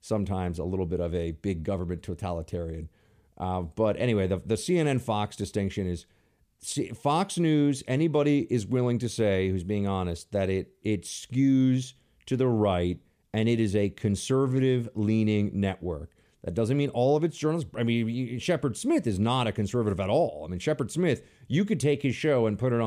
sometimes a little bit of a big government totalitarian. Uh, but anyway, the the CNN Fox distinction is see, Fox News. Anybody is willing to say, who's being honest, that it it skews to the right and it is a conservative leaning network. That doesn't mean all of its journalists. I mean, Shepard Smith is not a conservative at all. I mean, Shepard Smith. You could take his show and put it